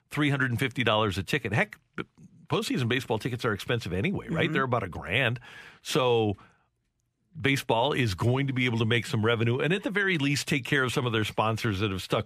$350 a ticket. Heck, postseason baseball tickets are expensive anyway, right? Mm-hmm. They're about a grand. So baseball is going to be able to make some revenue and, at the very least, take care of some of their sponsors that have